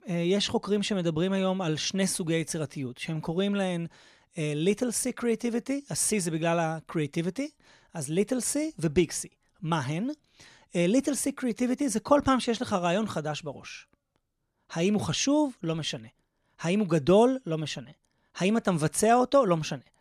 יש חוקרים שמדברים היום על שני סוגי יצירתיות, שהם קוראים להם uh, Little C Creativity, ה-C זה בגלל ה-CREATIVITY, אז ליטל סי וביג-C, מה הן? ליטל סי קריאטיביטי זה כל פעם שיש לך רעיון חדש בראש. האם הוא חשוב? לא משנה. האם הוא גדול? לא משנה. האם אתה מבצע אותו? לא משנה.